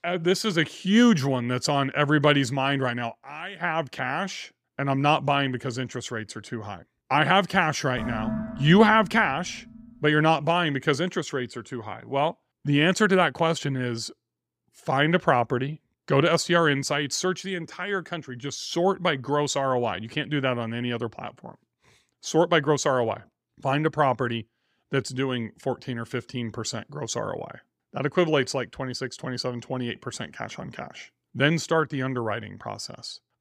this is a huge one that's on everybody's mind right now i have cash and i'm not buying because interest rates are too high i have cash right now you have cash but you're not buying because interest rates are too high well the answer to that question is find a property Go to SDR Insights, search the entire country. Just sort by gross ROI. You can't do that on any other platform. Sort by gross ROI. Find a property that's doing 14 or 15 percent gross ROI. That equates like 26, 27, 28 percent cash on cash. Then start the underwriting process.